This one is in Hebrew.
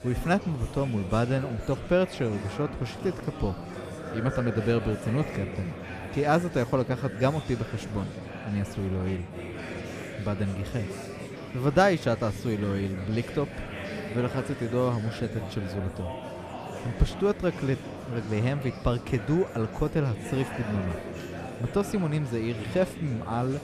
הוא הפנה את מבטו מול באדן, ומתוך פרץ של רגשות הושיט את כפו. אם אתה מדבר ברצינות, קפטן, כי אז אתה יכול לקחת גם אותי בחשבון. אני עשוי להועיל. באדן גיחך. בוודאי שאתה עשוי להועיל, בליקטופ, ולחץ את ידו המושטת של זולתו. הם פשטו את רגליהם והתפרקדו על כותל הצריף בדממה. מטוס אימונים זעיר ריחף ממעל